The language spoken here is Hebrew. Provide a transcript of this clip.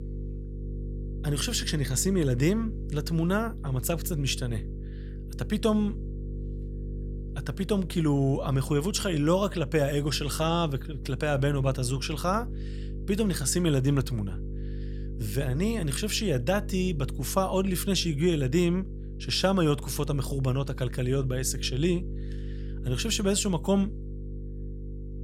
אני חושב שכשנכנסים ילדים לתמונה, המצב קצת משתנה. אתה פתאום, אתה פתאום, כאילו, המחויבות שלך היא לא רק כלפי האגו שלך וכלפי הבן או בת הזוג שלך, פתאום נכנסים ילדים לתמונה. ואני, אני חושב שידעתי בתקופה עוד לפני שהגיעו ילדים, ששם היו התקופות המחורבנות הכלכליות בעסק שלי. אני חושב שבאיזשהו מקום